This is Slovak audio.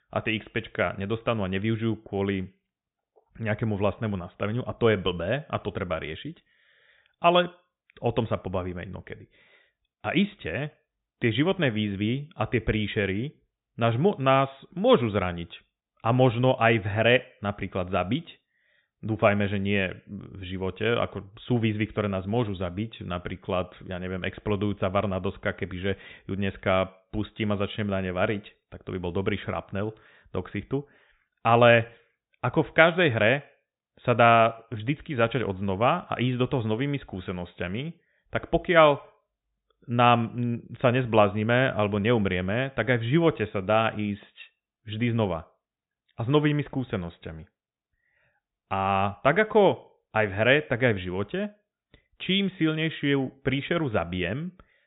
a tie XP nedostanú a nevyužijú kvôli nejakému vlastnému nastaveniu a to je blbé a to treba riešiť. Ale o tom sa pobavíme inokedy. A iste, tie životné výzvy a tie príšery nás môžu zraniť a možno aj v hre napríklad zabiť dúfajme, že nie v živote, ako sú výzvy, ktoré nás môžu zabiť, napríklad, ja neviem, explodujúca varná doska, kebyže ju dneska pustím a začnem na ne variť, tak to by bol dobrý šrapnel do ksichtu. Ale ako v každej hre sa dá vždycky začať od znova a ísť do toho s novými skúsenostiami, tak pokiaľ nám sa nezbláznime alebo neumrieme, tak aj v živote sa dá ísť vždy znova. A s novými skúsenostiami. A tak ako aj v hre, tak aj v živote, čím silnejšiu príšeru zabijem,